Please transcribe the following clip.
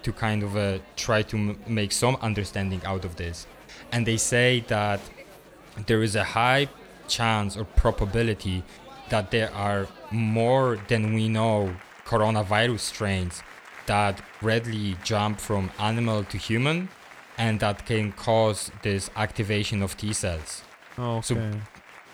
to kind of uh, try to m- make some understanding out of this. And they say that there is a high chance or probability that there are more than we know coronavirus strains that readily jump from animal to human and that can cause this activation of t cells okay. so,